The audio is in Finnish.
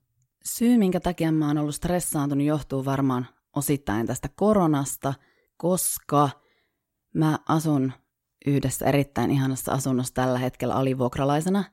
Syy, minkä takia mä oon ollut stressaantunut, johtuu varmaan osittain tästä koronasta, koska mä asun yhdessä erittäin ihanassa asunnossa tällä hetkellä alivuokralaisena